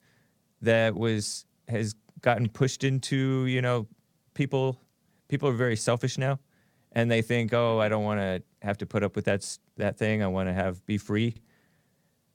that was has gotten pushed into you know people people are very selfish now and they think oh i don't want to have to put up with that that thing i want to have be free